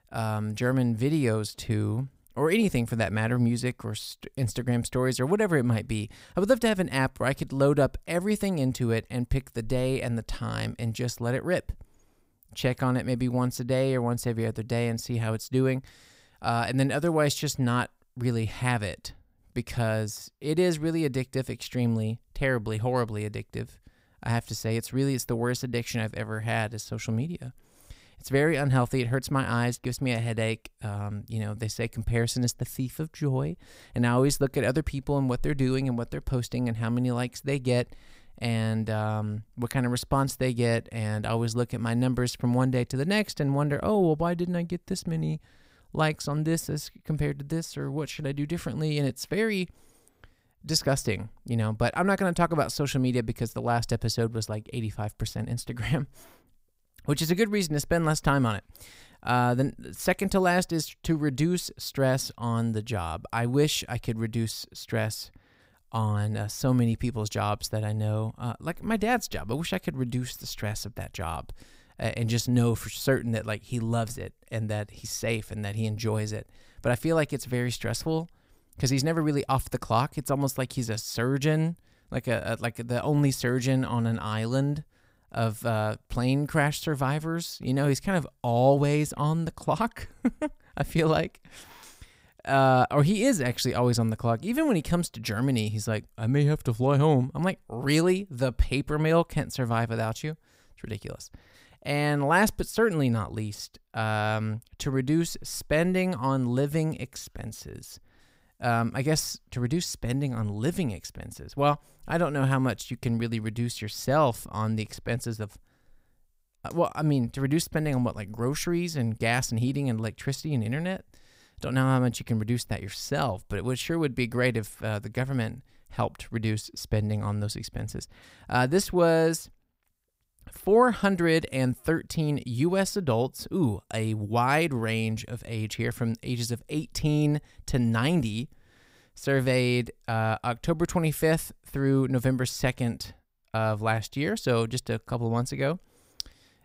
german videos to or anything for that matter music or st- instagram stories or whatever it might be i would love to have an app where i could load up everything into it and pick the day and the time and just let it rip check on it maybe once a day or once every other day and see how it's doing uh, and then otherwise just not really have it because it is really addictive extremely terribly horribly addictive i have to say it's really it's the worst addiction i've ever had is social media it's very unhealthy it hurts my eyes it gives me a headache um, you know they say comparison is the thief of joy and i always look at other people and what they're doing and what they're posting and how many likes they get and um, what kind of response they get. And I always look at my numbers from one day to the next and wonder, oh, well, why didn't I get this many likes on this as compared to this? Or what should I do differently? And it's very disgusting, you know. But I'm not gonna talk about social media because the last episode was like 85% Instagram, which is a good reason to spend less time on it. Uh, then, second to last, is to reduce stress on the job. I wish I could reduce stress on uh, so many people's jobs that I know uh, like my dad's job I wish I could reduce the stress of that job and just know for certain that like he loves it and that he's safe and that he enjoys it but I feel like it's very stressful because he's never really off the clock it's almost like he's a surgeon like a, a like the only surgeon on an island of uh, plane crash survivors you know he's kind of always on the clock I feel like. Uh, or he is actually always on the clock even when he comes to germany he's like i may have to fly home i'm like really the paper mill can't survive without you it's ridiculous and last but certainly not least um, to reduce spending on living expenses um, i guess to reduce spending on living expenses well i don't know how much you can really reduce yourself on the expenses of uh, well i mean to reduce spending on what like groceries and gas and heating and electricity and internet don't know how much you can reduce that yourself, but it would sure would be great if uh, the government helped reduce spending on those expenses. Uh, this was 413 U.S. adults, ooh, a wide range of age here, from ages of 18 to 90. Surveyed uh, October 25th through November 2nd of last year, so just a couple of months ago.